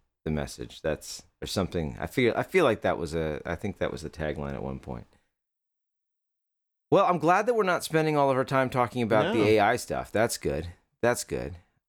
the message. That's there's something. I feel I feel like that was a. I think that was the tagline at one point. Well, I'm glad that we're not spending all of our time talking about no. the AI stuff. That's good. That's good.